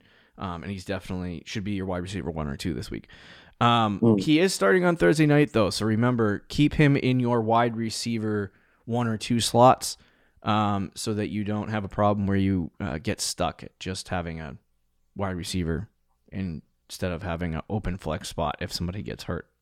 um, and he's definitely should be your wide receiver one or two this week. Um, mm. He is starting on Thursday night though, so remember keep him in your wide receiver one or two slots. Um, so, that you don't have a problem where you uh, get stuck at just having a wide receiver in, instead of having an open flex spot if somebody gets hurt